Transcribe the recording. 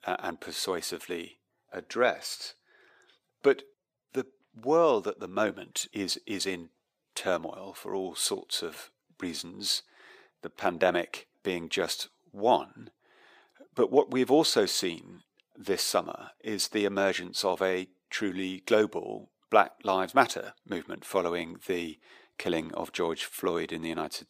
and persuasively addressed. But the world at the moment is, is in turmoil for all sorts of reasons, the pandemic being just one. But what we've also seen this summer is the emergence of a truly global Black Lives Matter movement following the killing of George Floyd in the United